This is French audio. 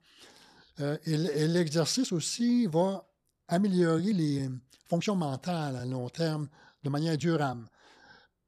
Euh, et, et l'exercice aussi va améliorer les fonctions mentales à long terme de manière durable.